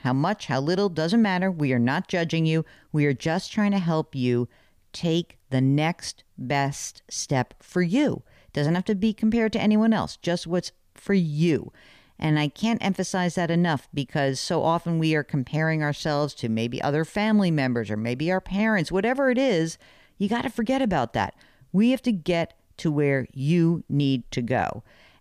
how much, how little, doesn't matter. We are not judging you. We are just trying to help you take the next step. Best step for you doesn't have to be compared to anyone else, just what's for you, and I can't emphasize that enough because so often we are comparing ourselves to maybe other family members or maybe our parents, whatever it is. You got to forget about that. We have to get to where you need to go,